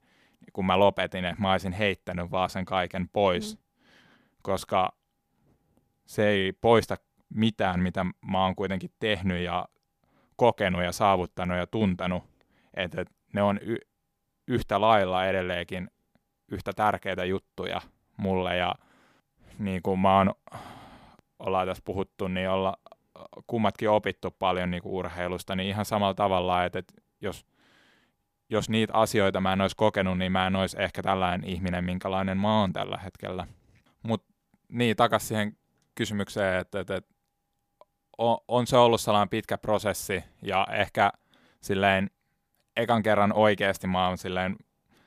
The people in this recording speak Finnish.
kun mä lopetin, että mä olisin heittänyt vaan sen kaiken pois. Koska se ei poista mitään, mitä mä oon kuitenkin tehnyt ja kokenut ja saavuttanut ja tuntanut. Että ne on y- yhtä lailla edelleenkin yhtä tärkeitä juttuja mulle. Ja niin kuin mä oon ollaan tässä puhuttu, niin ollaan kummatkin opittu paljon niin kuin urheilusta, niin ihan samalla tavalla, että jos, jos niitä asioita mä en olisi kokenut, niin mä en ehkä tällainen ihminen, minkälainen mä oon tällä hetkellä. Mutta niin takaisin siihen kysymykseen, että, että, että on, on se ollut sellainen pitkä prosessi ja ehkä silleen ekan kerran oikeasti mä oon silleen